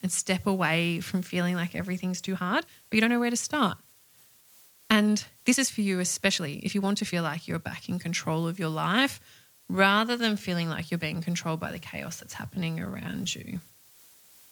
and step away from feeling like everything's too hard, but you don't know where to start. And this is for you, especially if you want to feel like you're back in control of your life rather than feeling like you're being controlled by the chaos that's happening around you.